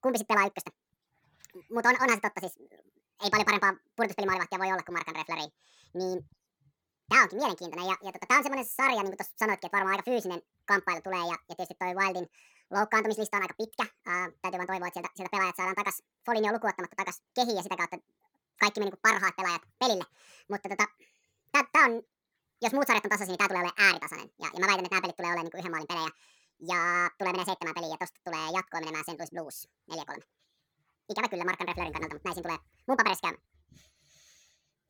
kumpi sitten pelaa ykköstä, mutta on, onhan se totta, siis ei paljon parempaa purtuspelimaalivahtia voi olla kuin Markan reflerii. Niin Tämä onkin mielenkiintoinen ja, ja tota, tämä on semmoinen sarja, niin kuin tuossa sanoitkin, että varmaan aika fyysinen kamppailu tulee ja, ja tietysti toi Wildin loukkaantumislista on aika pitkä. Ää, täytyy vain toivoa, että sieltä, sieltä pelaajat saadaan takaisin. Folin jo lukuottamatta takaisin kehiin ja sitä kautta kaikki me niin parhaat pelaajat pelille. Mutta tota, tää, tää on, jos muut sarjat on tasaisia, niin tämä tulee olemaan ääritasainen. Ja, ja, mä väitän, että nämä pelit tulee olemaan niin yhden maalin pelejä. Ja tulee menee seitsemään peliä, ja tosta tulee jatkoa menemään sen Louis Blues 4-3. Ikävä kyllä Markan Reflerin kannalta, mutta näin siinä tulee muun paperissa käymään.